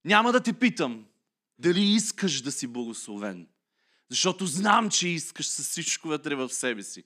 Няма да те питам дали искаш да си благословен. Защото знам, че искаш със всичко вътре в себе си